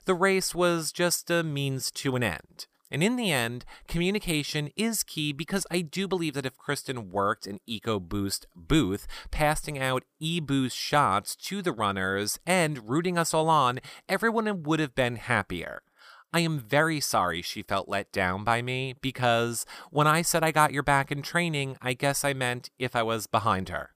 the race was just a means to an end. And in the end, communication is key because I do believe that if Kristen worked in EcoBoost booth, passing out eBoost shots to the runners and rooting us all on, everyone would have been happier. I am very sorry she felt let down by me, because when I said I got your back in training, I guess I meant if I was behind her.